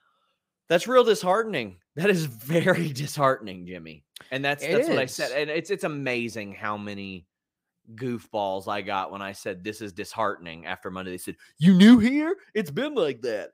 That's real disheartening. That is very disheartening, Jimmy. And that's, that's what I said and it's it's amazing how many goofballs I got when I said this is disheartening after Monday they said, "You knew here? It's been like that.